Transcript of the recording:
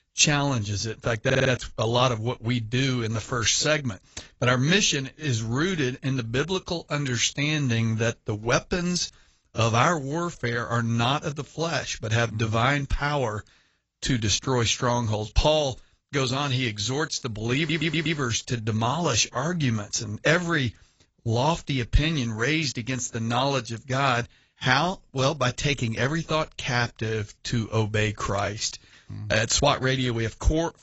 challenges it. In fact, that's a lot of what we do in the first segment. But our mission is rooted in the biblical understanding that the weapons of our warfare are not of the flesh, but have divine power to destroy strongholds. Paul. Goes on, he exhorts the believers to demolish arguments and every lofty opinion raised against the knowledge of God. How? Well, by taking every thought captive to obey Christ. Mm-hmm. At SWAT Radio, we have core,